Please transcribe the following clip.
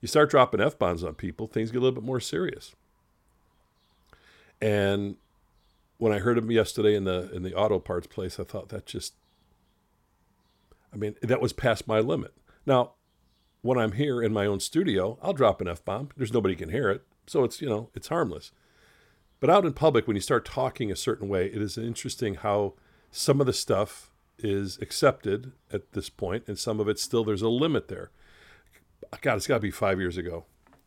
You start dropping f bonds on people, things get a little bit more serious. And when I heard them yesterday in the in the auto parts place, I thought that just. I mean, that was past my limit. Now. When I'm here in my own studio, I'll drop an F bomb. There's nobody can hear it, so it's you know it's harmless. But out in public, when you start talking a certain way, it is interesting how some of the stuff is accepted at this point, and some of it still there's a limit there. God, it's got to be five years ago,